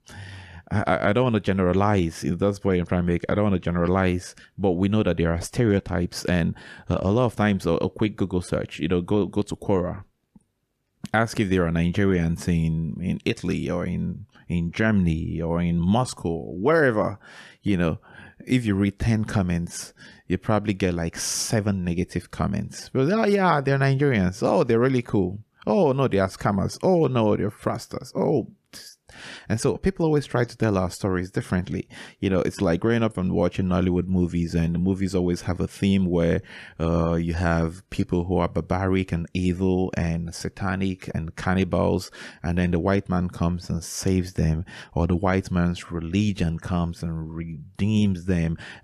I, I don't want to generalize. That's why I'm trying to make. I don't want to generalize. But we know that there are stereotypes, and uh, a lot of times uh, a quick Google search, you know, go go to Quora, ask if there are Nigerians in in Italy or in, in Germany or in Moscow, or wherever, you know. If you read ten comments, you probably get like seven negative comments. But like, oh yeah, they're Nigerians. Oh, they're really cool. Oh no, they're scammers. Oh no, they're fraudsters. Oh. And so people always try to tell our stories differently. You know, it's like growing up and watching Hollywood movies, and the movies always have a theme where uh, you have people who are barbaric and evil and satanic and cannibals, and then the white man comes and saves them, or the white man's religion comes and redeems them,